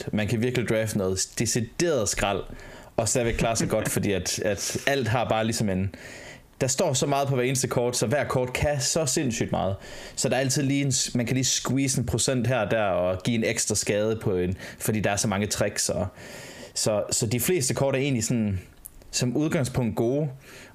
Man kan virkelig draft noget decideret skrald, og så vil klare sig godt, fordi at, at, alt har bare ligesom en... Der står så meget på hver eneste kort, så hver kort kan så sindssygt meget. Så der er altid lige en, man kan lige squeeze en procent her og der, og give en ekstra skade på en, fordi der er så mange tricks. Og, så, så de fleste kort er egentlig sådan som udgangspunkt gode,